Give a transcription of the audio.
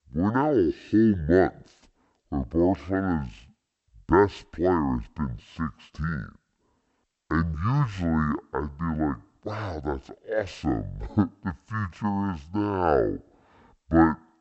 We're now a whole month where Barcelona's best player has been 16. And usually I'd be like, "Wow, that's awesome. the future is now." But